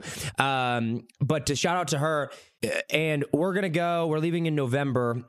Um, but to shout out to her, and we're going to go, we're leaving in November